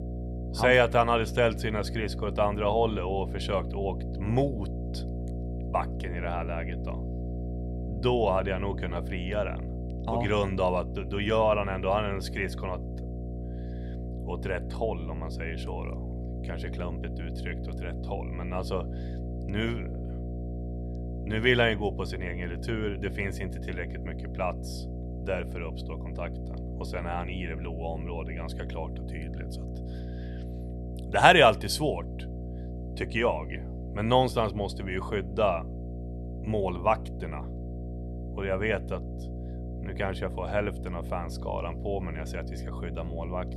Säg ja. att han hade ställt sina skridskor åt andra hållet och försökt åkt mot backen i det här läget då. Då hade jag nog kunnat fria den. Ja. På grund av att då gör han ändå, han har en skridskor åt, åt rätt håll om man säger så då. Kanske klumpigt uttryckt åt rätt håll. Men alltså nu, nu vill han ju gå på sin egen retur. Det finns inte tillräckligt mycket plats. Därför uppstår kontakten. Och sen är han i det blåa området ganska klart och tydligt. Så att... Det här är alltid svårt, tycker jag. Men någonstans måste vi ju skydda målvakterna. Och jag vet att, nu kanske jag får hälften av fanskaran på mig när jag säger att vi ska skydda